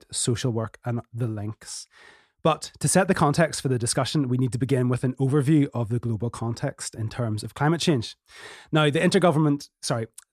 social work and the links but to set the context for the discussion, we need to begin with an overview of the global context in terms of climate change. Now the intergovernment, sorry